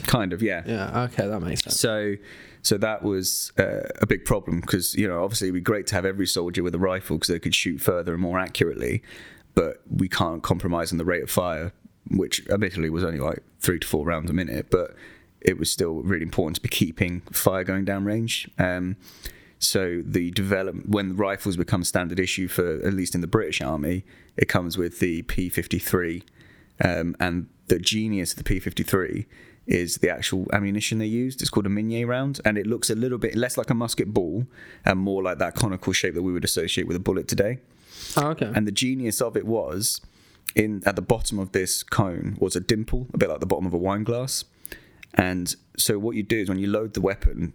kind of yeah yeah okay that makes sense so so that was uh, a big problem because you know obviously it'd be great to have every soldier with a rifle because they could shoot further and more accurately but we can't compromise on the rate of fire which admittedly was only like three to four rounds a minute but it was still really important to be keeping fire going down range um so the development when rifles become standard issue for at least in the British Army, it comes with the P53, um, and the genius of the P53 is the actual ammunition they used. It's called a minie round, and it looks a little bit less like a musket ball and more like that conical shape that we would associate with a bullet today. Oh, okay. And the genius of it was, in at the bottom of this cone was a dimple, a bit like the bottom of a wine glass, and so what you do is when you load the weapon,